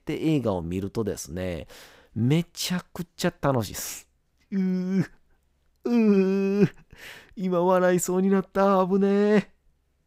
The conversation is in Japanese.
て映画を見るとですね、めちゃくちゃ楽しいです。うーうー今、笑いそうになった、あぶねえ